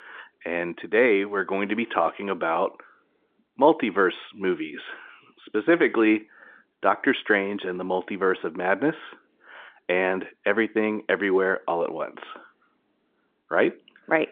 And today we're going to be talking about multiverse movies, specifically Doctor Strange and the Multiverse of Madness, and Everything, Everywhere, All at Once. Right. Right.